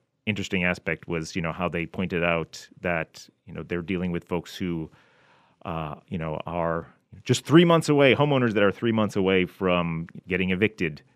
interesting aspect was you know how they pointed out that you know they're dealing with folks who. Uh, you know, are just three months away, homeowners that are three months away from getting evicted,